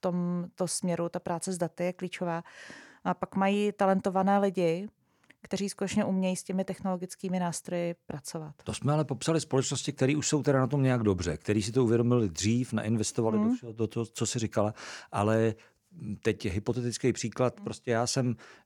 tomto směru ta práce s daty je klíčová. A pak mají talentované lidi, kteří skutečně umějí s těmi technologickými nástroji pracovat. To jsme ale popsali společnosti, které už jsou teda na tom nějak dobře, kteří si to uvědomili dřív, nainvestovali hmm. do, vše, do toho, co si říkala, ale teď je hypotetický příklad, prostě já jsem